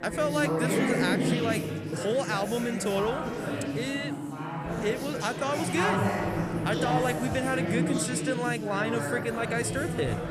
felt like this was actually like the whole album in total. It it was i thought it was good i thought like we've been had a good consistent like line of freaking like ice earth hit